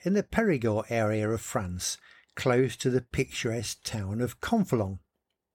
in the Périgord area of France, close to the picturesque town of Conflans.